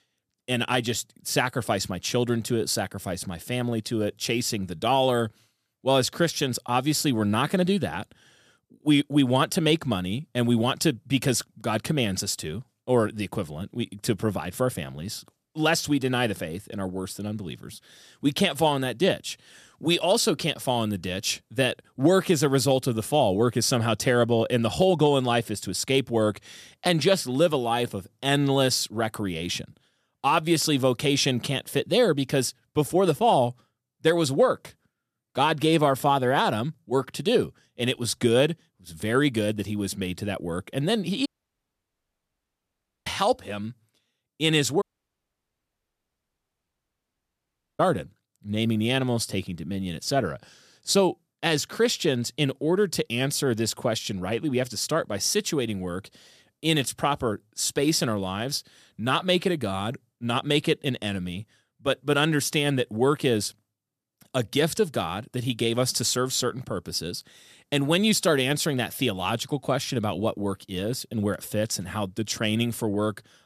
and I just sacrifice my children to it, sacrifice my family to it, chasing the dollar. Well, as Christians, obviously, we're not going to do that. We, we want to make money and we want to, because God commands us to, or the equivalent, we, to provide for our families, lest we deny the faith and are worse than unbelievers. We can't fall in that ditch. We also can't fall in the ditch that work is a result of the fall. Work is somehow terrible. And the whole goal in life is to escape work and just live a life of endless recreation. Obviously, vocation can't fit there because before the fall, there was work god gave our father adam work to do and it was good it was very good that he was made to that work and then he even help him in his work garden naming the animals taking dominion etc so as christians in order to answer this question rightly we have to start by situating work in its proper space in our lives not make it a god not make it an enemy but but understand that work is a gift of God that he gave us to serve certain purposes. And when you start answering that theological question about what work is and where it fits and how the training for work